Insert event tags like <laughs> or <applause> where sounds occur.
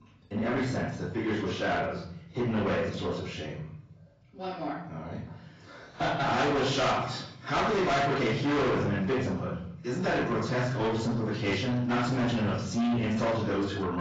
In every sense, the figures were shadows, hidden away as a source of shame. One more. All right. <laughs> I was shocked. How could they bifurcate heroism and victimhood? Isn't that a grotesque oversimplification, not to mention an obscene insult to those who were